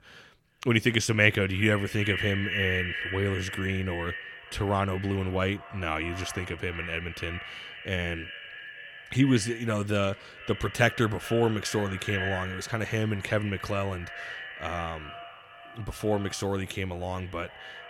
when you think of samaiko do you ever think of him in whalers green or toronto blue and white no you just think of him in edmonton and he was you know the the protector before mcsorley came along it was kind of him and kevin mcclelland um, before mcsorley came along but